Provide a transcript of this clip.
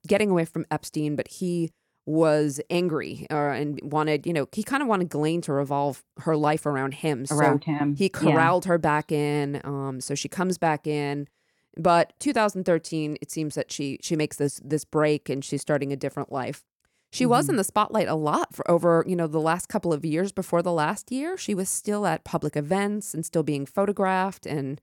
getting away from Epstein, but he was angry uh, and wanted you know he kind of wanted glen to revolve her life around him around so him he corralled yeah. her back in um so she comes back in but 2013 it seems that she she makes this this break and she's starting a different life she mm-hmm. was in the spotlight a lot for over you know the last couple of years before the last year she was still at public events and still being photographed and